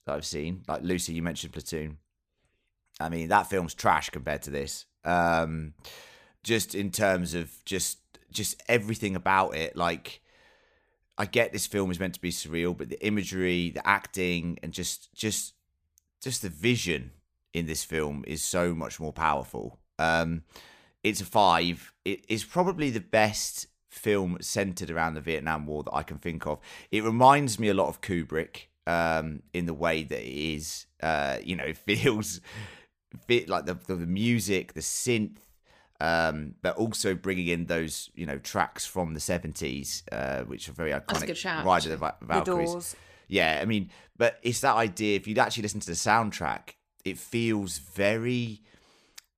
that I've seen, like Lucy, you mentioned Platoon. I mean, that film's trash compared to this. Um,. Just in terms of just just everything about it. Like, I get this film is meant to be surreal, but the imagery, the acting, and just just just the vision in this film is so much more powerful. Um, it's a five. It is probably the best film centered around the Vietnam War that I can think of. It reminds me a lot of Kubrick, um, in the way that it is. Uh, you know, it feels fit like the, the music, the synth. Um, but also bringing in those you know tracks from the seventies, uh, which are very iconic. Riders of the Va- Valkyries. The yeah, I mean, but it's that idea. If you'd actually listen to the soundtrack, it feels very